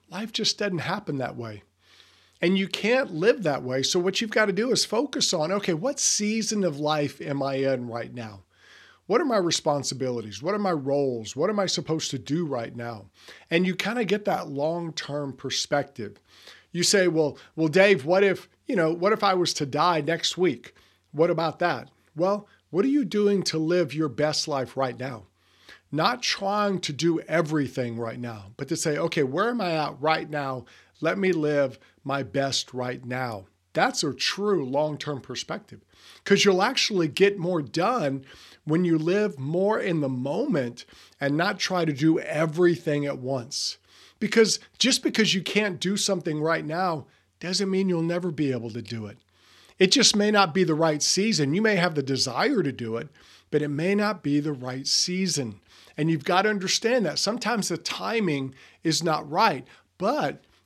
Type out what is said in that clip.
life just doesn't happen that way. And you can't live that way. So what you've got to do is focus on okay, what season of life am I in right now? What are my responsibilities? What are my roles? What am I supposed to do right now? And you kind of get that long-term perspective. You say, Well, well, Dave, what if, you know, what if I was to die next week? What about that? Well, what are you doing to live your best life right now? Not trying to do everything right now, but to say, okay, where am I at right now? Let me live my best right now. That's a true long-term perspective. Because you'll actually get more done. When you live more in the moment and not try to do everything at once. Because just because you can't do something right now doesn't mean you'll never be able to do it. It just may not be the right season. You may have the desire to do it, but it may not be the right season. And you've got to understand that sometimes the timing is not right, but